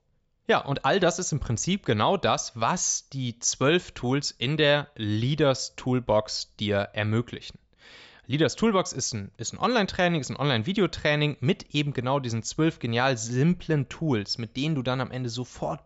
Ja, und all das ist im Prinzip genau das, was die zwölf Tools in der Leaders Toolbox dir ermöglichen. Leaders Toolbox ist ein, ist ein Online-Training, ist ein Online-Video-Training mit eben genau diesen zwölf genial simplen Tools, mit denen du dann am Ende sofort